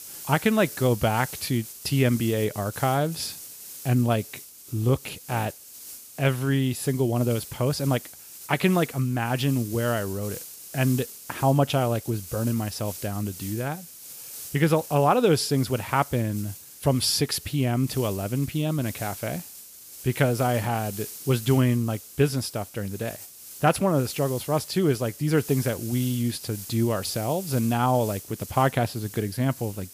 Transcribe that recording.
i can like go back to tmba archives and like look at every single one of those posts and like i can like imagine where i wrote it and how much i like was burning myself down to do that because a, a lot of those things would happen from 6 p.m. to 11 p.m. in a cafe because i had was doing like business stuff during the day that's one of the struggles for us too is like these are things that we used to do ourselves and now like with the podcast is a good example of like